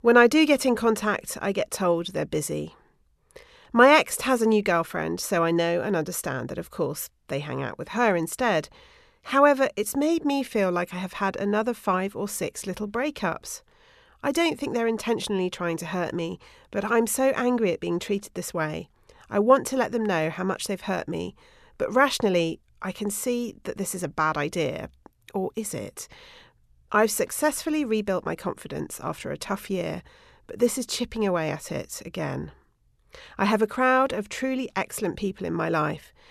When I do get in contact, I get told they're busy. My ex has a new girlfriend, so I know and understand that, of course, they hang out with her instead. However, it's made me feel like I have had another five or six little breakups. I don't think they're intentionally trying to hurt me, but I'm so angry at being treated this way. I want to let them know how much they've hurt me, but rationally, I can see that this is a bad idea. Or is it? I've successfully rebuilt my confidence after a tough year, but this is chipping away at it again. I have a crowd of truly excellent people in my life,